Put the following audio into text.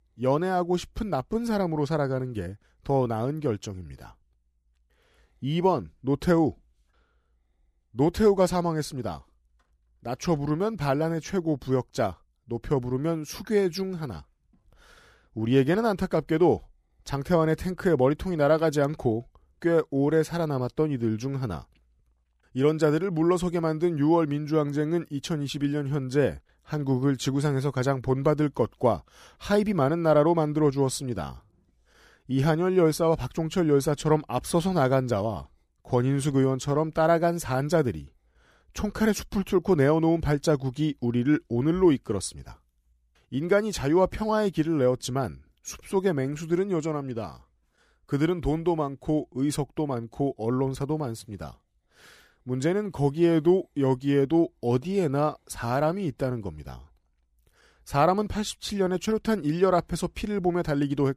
연애하고 싶은 나쁜 사람으로 살아가는 게더 나은 결정입니다. 2번, 노태우. 노태우가 사망했습니다. 낮춰 부르면 반란의 최고 부역자, 높여 부르면 수괴 중 하나. 우리에게는 안타깝게도 장태환의 탱크에 머리통이 날아가지 않고 꽤 오래 살아남았던 이들 중 하나. 이런 자들을 물러서게 만든 6월 민주항쟁은 2021년 현재 한국을 지구상에서 가장 본받을 것과 하이비 많은 나라로 만들어 주었습니다. 이한열 열사와 박종철 열사처럼 앞서서 나간 자와 권인숙 의원처럼 따라간 사안자들이 총칼에 숲불뚫고 내어놓은 발자국이 우리를 오늘로 이끌었습니다. 인간이 자유와 평화의 길을 내었지만 숲 속의 맹수들은 여전합니다. 그들은 돈도 많고 의석도 많고 언론사도 많습니다. 문제는 거기에도 여기에도 어디에나 사람이 있다는 겁니다. 사람은 87년에 최루탄 일렬 앞에서 피를 보며 달리기도